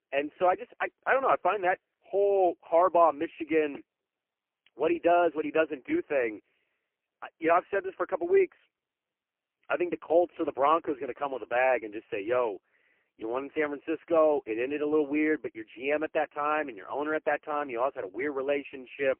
and so i just I, I don't know i find that whole harbaugh michigan what he does what he doesn't do thing I, you know i've said this for a couple weeks i think the colts or the broncos are gonna come with a bag and just say yo you won in San Francisco, it ended a little weird, but your GM at that time and your owner at that time, you always had a weird relationship.